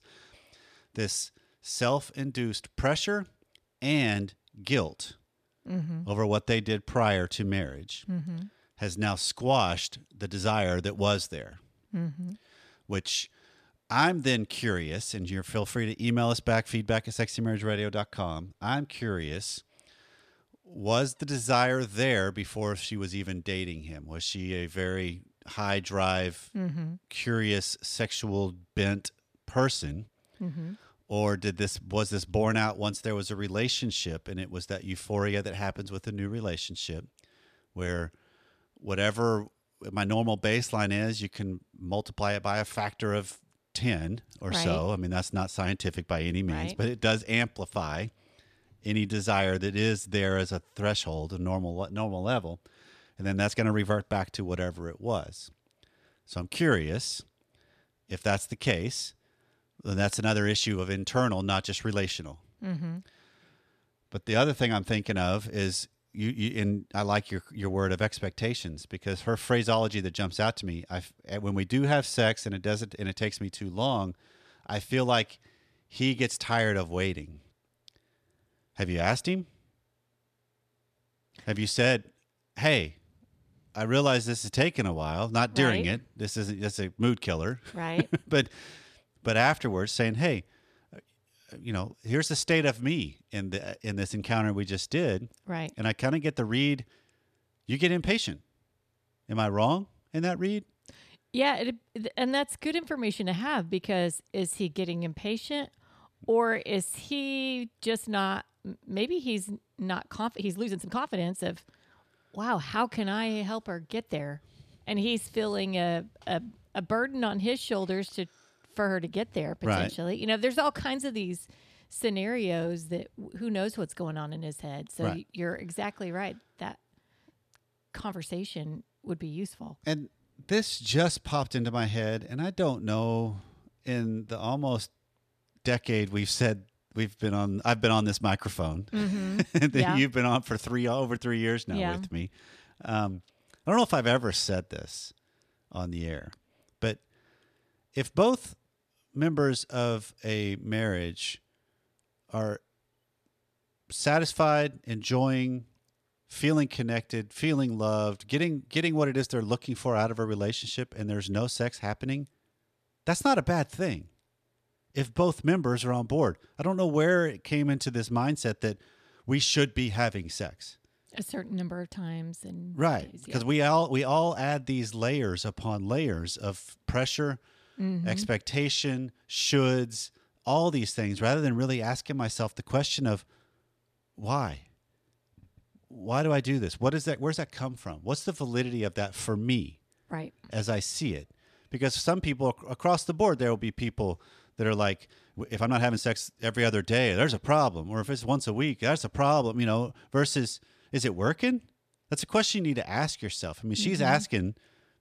this self-induced pressure and guilt mm-hmm. over what they did prior to marriage. mm-hmm has now squashed the desire that was there mm-hmm. which i'm then curious and you're feel free to email us back feedback at sexymarriageradio.com. i'm curious was the desire there before she was even dating him was she a very high drive mm-hmm. curious sexual bent person mm-hmm. or did this was this born out once there was a relationship and it was that euphoria that happens with a new relationship where Whatever my normal baseline is, you can multiply it by a factor of ten or right. so. I mean, that's not scientific by any means, right. but it does amplify any desire that is there as a threshold, a normal normal level, and then that's going to revert back to whatever it was. So I'm curious if that's the case. Then that's another issue of internal, not just relational. Mm-hmm. But the other thing I'm thinking of is. You, you and I like your your word of expectations because her phraseology that jumps out to me. i when we do have sex and it doesn't and it takes me too long, I feel like he gets tired of waiting. Have you asked him? Have you said, Hey, I realize this is taking a while? Not during right. it, this isn't just is a mood killer, right? but but afterwards, saying, Hey. You know, here's the state of me in the in this encounter we just did, right? And I kind of get the read. You get impatient. Am I wrong in that read? Yeah, it, and that's good information to have because is he getting impatient, or is he just not? Maybe he's not confident. He's losing some confidence of, wow, how can I help her get there? And he's feeling a a, a burden on his shoulders to. For her to get there potentially right. you know there's all kinds of these scenarios that who knows what's going on in his head so right. you're exactly right that conversation would be useful and this just popped into my head and i don't know in the almost decade we've said we've been on i've been on this microphone mm-hmm. that yeah. you've been on for three over three years now yeah. with me um, i don't know if i've ever said this on the air but if both members of a marriage are satisfied enjoying feeling connected feeling loved getting getting what it is they're looking for out of a relationship and there's no sex happening that's not a bad thing if both members are on board i don't know where it came into this mindset that we should be having sex a certain number of times and right cuz yeah. we all we all add these layers upon layers of pressure Mm-hmm. expectation shoulds all these things rather than really asking myself the question of why why do i do this what is that where's that come from what's the validity of that for me right as i see it because some people ac- across the board there will be people that are like w- if i'm not having sex every other day there's a problem or if it's once a week that's a problem you know versus is it working that's a question you need to ask yourself i mean mm-hmm. she's asking